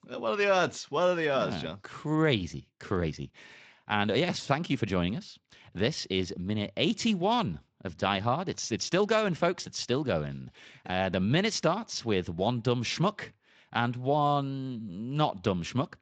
What are the odds? What are the odds, uh, John? Crazy. Crazy. And uh, yes, thank you for joining us. This is minute 81 of Die Hard. It's, it's still going, folks. It's still going. Uh, the minute starts with one dumb schmuck and one not dumb schmuck,